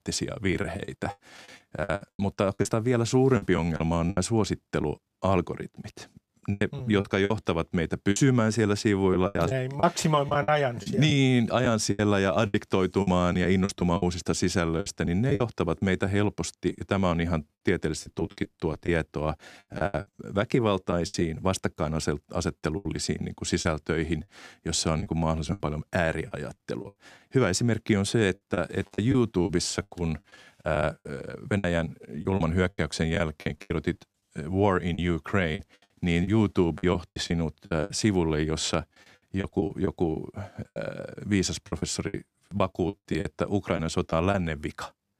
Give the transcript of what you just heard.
virheitä. Ää, mutta oikeastaan vielä suurempi ongelma on nämä suosittelualgoritmit – ne hmm. jotka johtavat meitä pysymään siellä sivuilla ja Nei, maksimoimaan ajan siellä niin ajan siellä ja addiktoitumaan ja innostumaan uusista sisällöistä niin ne johtavat meitä helposti ja tämä on ihan tieteellisesti tutkittua tietoa ää, väkivaltaisiin vastakkainasettelullisiin niin kuin sisältöihin jossa on mahdollisen niin mahdollisimman paljon ääriajattelua hyvä esimerkki on se että että YouTubessa, kun ää, venäjän julman hyökkäyksen jälkeen kirjoitit, War in Ukraine, niin YouTube johti sinut äh, sivulle, jossa joku, joku äh, viisas professori vakuutti, että Ukrainan sota on lännen vika. No.